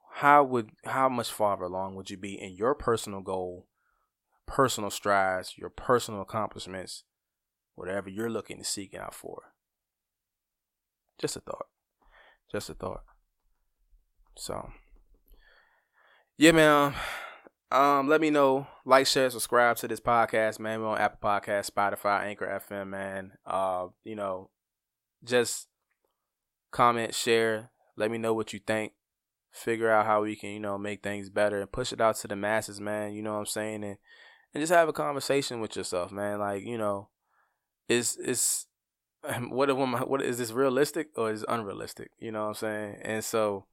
how would how much farther along would you be in your personal goal personal strides your personal accomplishments whatever you're looking to seek out for just a thought just a thought so yeah man I'm, um, let me know. Like, share, subscribe to this podcast, man. We're on Apple Podcast, Spotify, Anchor FM, man. Uh, you know, just comment, share. Let me know what you think. Figure out how we can, you know, make things better and push it out to the masses, man. You know what I'm saying? And and just have a conversation with yourself, man. Like, you know, is is what what what is this realistic or is unrealistic? You know what I'm saying? And so,